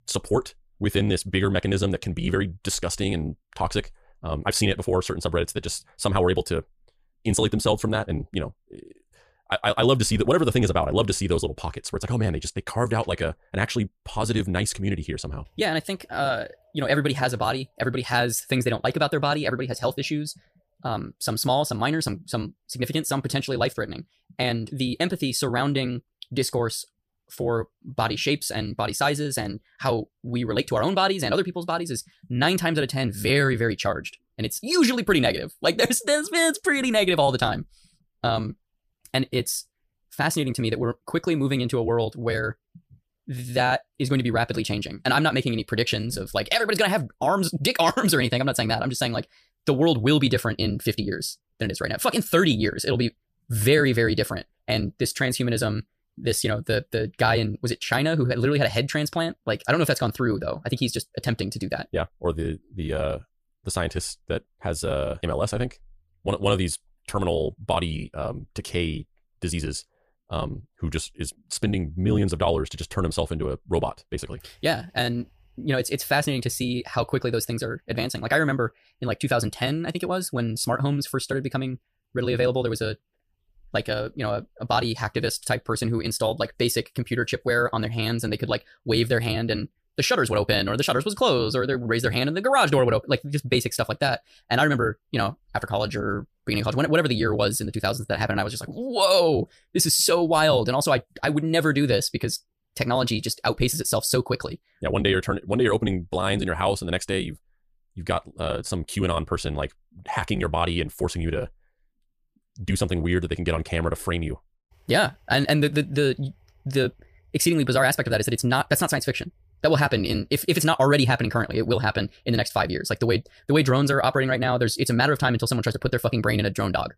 support within this bigger mechanism that can be very disgusting and toxic. Um, I've seen it before certain subreddits that just somehow were able to insulate themselves from that and you know I, I love to see that whatever the thing is about, I love to see those little pockets where it's like oh man they just they carved out like a an actually positive nice community here somehow. Yeah and I think uh, you know everybody has a body. everybody has things they don't like about their body, everybody has health issues. Um, some small, some minor, some some significant, some potentially life threatening, and the empathy surrounding discourse for body shapes and body sizes and how we relate to our own bodies and other people's bodies is nine times out of ten very very charged, and it's usually pretty negative. Like there's this, it's pretty negative all the time, um, and it's fascinating to me that we're quickly moving into a world where that is going to be rapidly changing and i'm not making any predictions of like everybody's going to have arms dick arms or anything i'm not saying that i'm just saying like the world will be different in 50 years than it is right now fuck in 30 years it'll be very very different and this transhumanism this you know the the guy in was it china who literally had a head transplant like, I don't know if that's gone through though. I think he's just attempting to do that. Yeah. Or the the uh the scientist that has uh MLS, I think. One one of these terminal body um decay diseases, um, who just is spending millions of dollars to just turn himself into a robot, basically. Yeah. And you know, it's it's fascinating to see how quickly those things are advancing. Like I remember in like 2010 i think it was when smart homes first started becoming readily available there was a like a you know a, a body hacktivist type person who installed like basic computer chipware on their hands and they could like wave their hand and the shutters would open or the shutters would closed or they'd raise their hand and the garage door would open like just basic stuff like that and i remember you know after college or Beginning of college, when it, whatever the year was in the two thousands that happened, and I was just like, "Whoa, this is so wild!" And also, I I would never do this because technology just outpaces itself so quickly. Yeah, one day you're turning, one day you're opening blinds in your house, and the next day you've you've got uh, some QAnon person like hacking your body and forcing you to do something weird that they can get on camera to frame you. Yeah. And and the, the the the exceedingly bizarre aspect of that is that it's not that's not science fiction. That will happen in if if it's not already happening currently, it will happen in the next five years. Like the way the way drones are operating right now, there's it's a matter of time until someone tries to put their fucking brain in a drone dog.